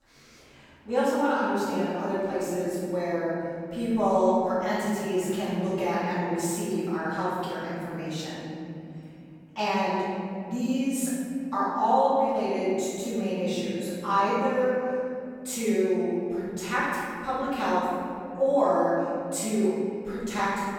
we also want to understand other places where people or entities can look at and receive our healthcare information and these are all related to two main issues either to protect public health or to protect